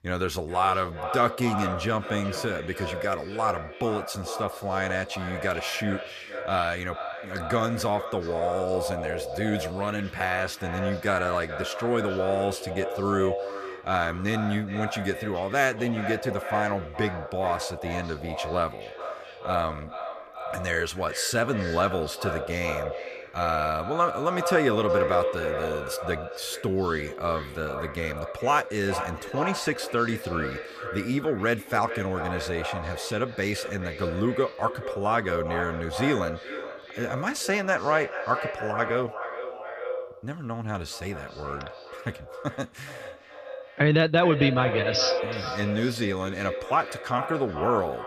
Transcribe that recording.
You know, there's a lot of ducking and jumping to, because you got a lot of bullets and stuff flying at you. You got to shoot, uh, you know, guns off the walls, and there's dudes running past, and then you've got to like destroy the walls to get through. Uh, and then you, once you get through all that, then you get to the final big boss at the end of each level. Um, and there's what seven levels to the game. Uh well let, let me tell you a little bit about the the the story of the the game The plot is in twenty six thirty three the evil red Falcon organization have set a base in the galuga archipelago near New Zealand am I saying that right Archipelago never known how to say that word i mean that that would be my guess in New Zealand in a plot to conquer the world